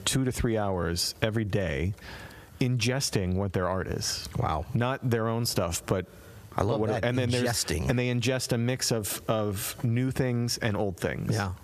two to three hours every day ingesting what their art is. Wow. Not their own stuff, but... I but love what that, it, and then ingesting. And they ingest a mix of, of new things and old things. Yeah.